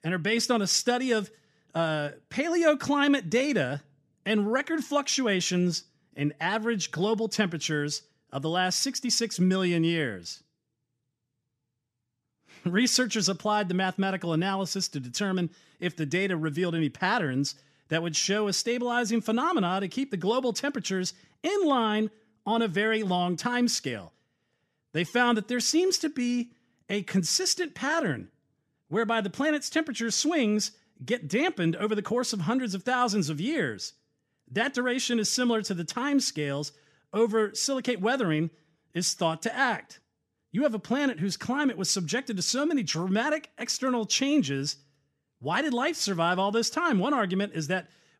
and are based on a study of uh, paleoclimate data and record fluctuations in average global temperatures of the last 66 million years. Researchers applied the mathematical analysis to determine if the data revealed any patterns that would show a stabilizing phenomena to keep the global temperatures in line on a very long timescale they found that there seems to be a consistent pattern whereby the planet's temperature swings get dampened over the course of hundreds of thousands of years that duration is similar to the time scales over silicate weathering is thought to act you have a planet whose climate was subjected to so many dramatic external changes why did life survive all this time? One argument is that